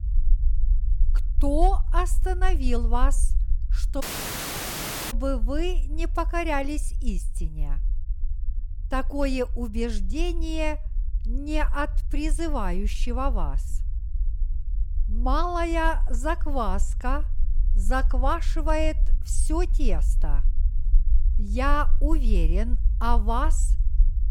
Кто остановил вас, чтобы вы не покорялись истине? Такое убеждение – не от призывающего вас. Малая закваска заквашивает все тесто. Я уверен о вас,